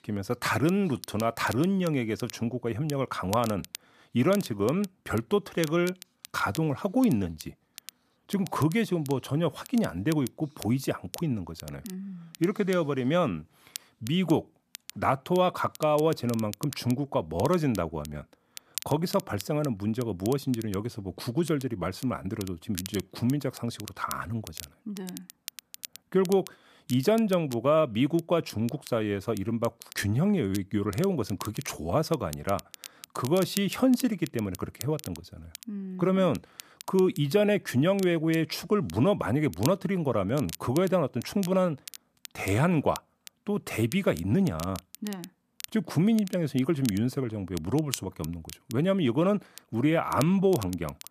다른 루트나 다른 영역에서 중국과 협력을 강화하는 이런 지금 별도 트랙을 가동을 하고 있는지 지금 그게 지금 뭐 전혀 확인이 안 되고 있고 보이지 않고 있는 거잖아요. 음. 이렇게 되어 버리면 미국, 나토와 가까워지는 만큼 중국과 멀어진다고 하면 거기서 발생하는 문제가 무엇인지는 여기서 뭐 구구절절히 말씀을 안 들어도 지금 이제 국민적 상식으로 다 아는 거잖아요. 네. 결국 이전 정부가 미국과 중국 사이에서 이른바 균형 의 외교를 해온 것은 그게 좋아서가 아니라 그것이 현실이기 때문에 그렇게 해 왔던 거잖아요. 음. 그러면 그 이전의 균형 외교의 축을 무너 문어, 만약에 무너뜨린 거라면 그거에 대한 어떤 충분한 대안과 또 대비가 있느냐? 네. 즉 국민 입장에서 이걸 좀 윤석열 정부에 물어볼 수밖에 없는 거죠. 왜냐하면 이거는 우리의 안보 환경,